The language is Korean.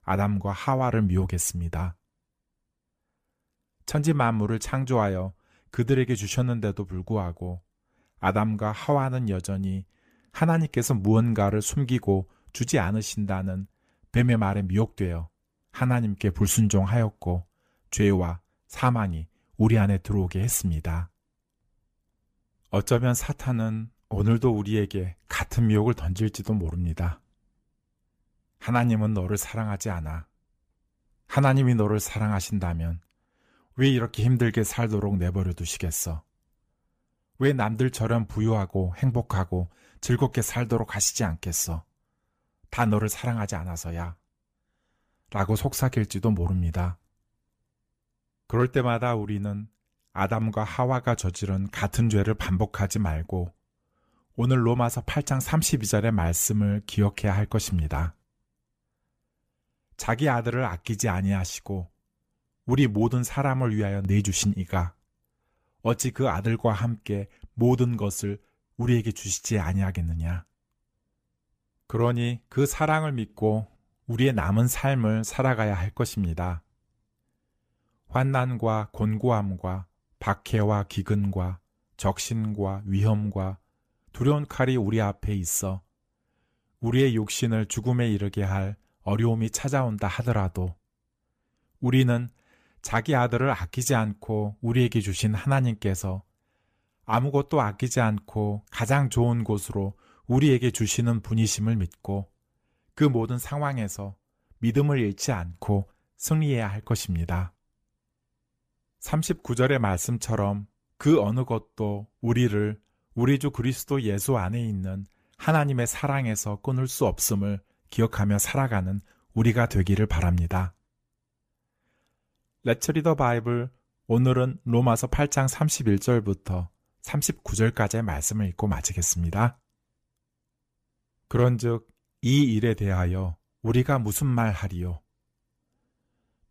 아담과 하와를 미혹했습니다. 천지 만물을 창조하여 그들에게 주셨는데도 불구하고 아담과 하와는 여전히 하나님께서 무언가를 숨기고 주지 않으신다는 뱀의 말에 미혹되어 하나님께 불순종하였고 죄와 사망이 우리 안에 들어오게 했습니다. 어쩌면 사탄은 오늘도 우리에게 같은 미혹을 던질지도 모릅니다. 하나님은 너를 사랑하지 않아. 하나님이 너를 사랑하신다면, 왜 이렇게 힘들게 살도록 내버려 두시겠어? 왜 남들처럼 부유하고 행복하고 즐겁게 살도록 하시지 않겠어? 다 너를 사랑하지 않아서야. 라고 속삭일지도 모릅니다. 그럴 때마다 우리는 아담과 하와가 저지른 같은 죄를 반복하지 말고 오늘 로마서 8장 32절의 말씀을 기억해야 할 것입니다. 자기 아들을 아끼지 아니하시고 우리 모든 사람을 위하여 내주신 이가 어찌 그 아들과 함께 모든 것을 우리에게 주시지 아니하겠느냐. 그러니 그 사랑을 믿고 우리의 남은 삶을 살아가야 할 것입니다. 환난과 곤고함과 박해와 기근과 적신과 위험과 두려운 칼이 우리 앞에 있어 우리의 욕신을 죽음에 이르게 할 어려움이 찾아온다 하더라도 우리는 자기 아들을 아끼지 않고 우리에게 주신 하나님께서 아무것도 아끼지 않고 가장 좋은 곳으로 우리에게 주시는 분이심을 믿고 그 모든 상황에서 믿음을 잃지 않고 승리해야 할 것입니다. 3 9절의 말씀처럼 그 어느 것도 우리를 우리 주 그리스도 예수 안에 있는 하나님의 사랑에서 끊을 수 없음을 기억하며 살아가는 우리가 되기를 바랍니다. 레처리더 바이블 오늘은 로마서 8장 31절부터 39절까지 의 말씀을 읽고 마치겠습니다. 그런즉 이 일에 대하여 우리가 무슨 말 하리요